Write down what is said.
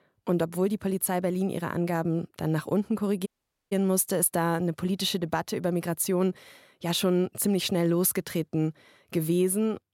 und obwohl die Polizei Berlin ihre Angaben dann nach unten korrigieren musste, ist da eine politische Debatte über Migration ja schon ziemlich schnell losgetreten gewesen